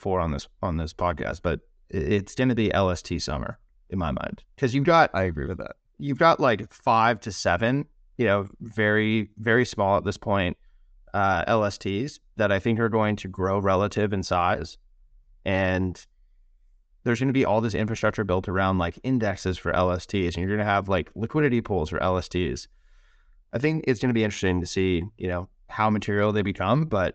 on this on this podcast, but it's going to be lst summer in my mind because you've got. I agree with that. You've got like five to seven. You know, very very small at this point. Uh, LSTs that I think are going to grow relative in size, and there's going to be all this infrastructure built around like indexes for LSTs, and you're going to have like liquidity pools for LSTs. I think it's going to be interesting to see, you know, how material they become. But